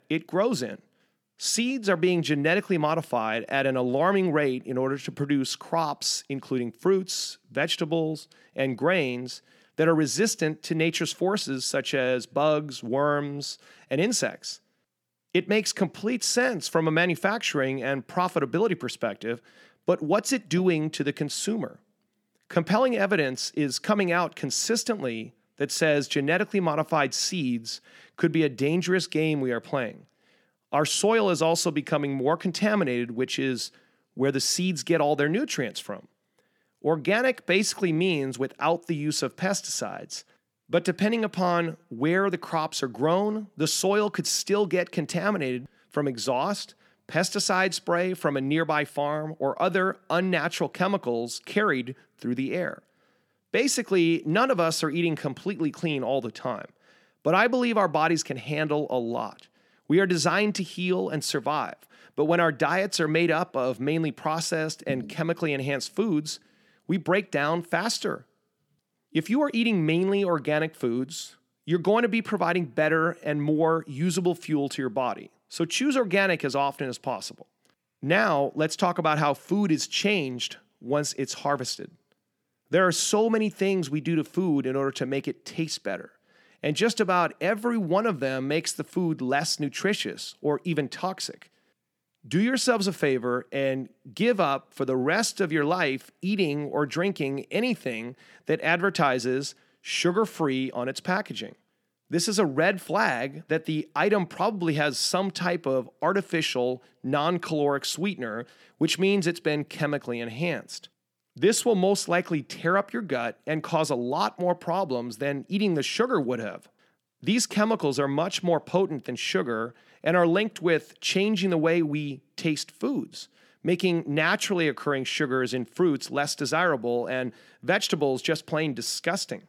it grows in. Seeds are being genetically modified at an alarming rate in order to produce crops, including fruits, vegetables, and grains, that are resistant to nature's forces, such as bugs, worms, and insects. It makes complete sense from a manufacturing and profitability perspective, but what's it doing to the consumer? Compelling evidence is coming out consistently. That says genetically modified seeds could be a dangerous game we are playing. Our soil is also becoming more contaminated, which is where the seeds get all their nutrients from. Organic basically means without the use of pesticides, but depending upon where the crops are grown, the soil could still get contaminated from exhaust, pesticide spray from a nearby farm, or other unnatural chemicals carried through the air. Basically, none of us are eating completely clean all the time, but I believe our bodies can handle a lot. We are designed to heal and survive, but when our diets are made up of mainly processed and chemically enhanced foods, we break down faster. If you are eating mainly organic foods, you're going to be providing better and more usable fuel to your body. So choose organic as often as possible. Now, let's talk about how food is changed once it's harvested. There are so many things we do to food in order to make it taste better, and just about every one of them makes the food less nutritious or even toxic. Do yourselves a favor and give up for the rest of your life eating or drinking anything that advertises sugar free on its packaging. This is a red flag that the item probably has some type of artificial, non caloric sweetener, which means it's been chemically enhanced. This will most likely tear up your gut and cause a lot more problems than eating the sugar would have. These chemicals are much more potent than sugar and are linked with changing the way we taste foods, making naturally occurring sugars in fruits less desirable and vegetables just plain disgusting.